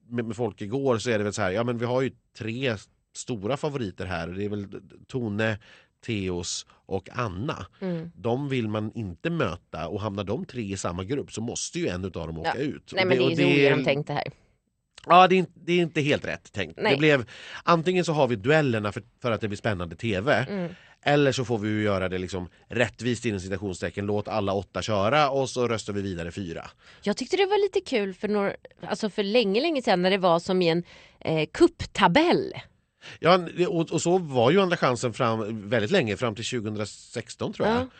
med, med folk igår så är det väl så här, ja men vi har ju tre stora favoriter här och det är väl Tone, Theos och Anna. Mm. De vill man inte möta och hamnar de tre i samma grupp så måste ju en av dem ja. åka ut. Nej och det, men det är ju det... det de tänkte här. Ja det är, inte, det är inte helt rätt tänkt. Antingen så har vi duellerna för, för att det blir spännande tv. Mm. Eller så får vi ju göra det liksom, rättvist, in låt alla åtta köra och så röstar vi vidare fyra. Jag tyckte det var lite kul för, några, alltså för länge, länge sedan när det var som i en kupptabell. Eh, ja, och, och så var ju andra chansen fram, väldigt länge, fram till 2016 tror jag. Ja.